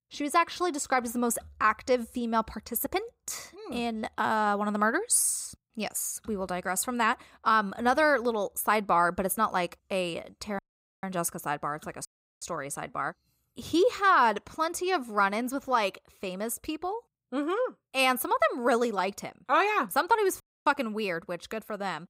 she was actually described as the most active female participant hmm. in uh, one of the murders. Yes, we will digress from that. Um, another little sidebar, but it's not like a Tara and Jessica sidebar. It's like a story sidebar. He had plenty of run-ins with like famous people hmm. And some of them really liked him. Oh yeah. Some thought he was fucking weird, which good for them.